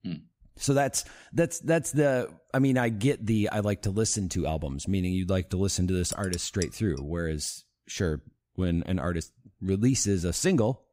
mm. So that's that's that's the. I mean, I get the. I like to listen to albums, meaning you'd like to listen to this artist straight through. Whereas, sure, when an artist releases a single,